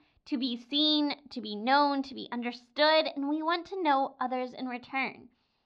to be seen, to be known, to be understood, and we want to know others in return.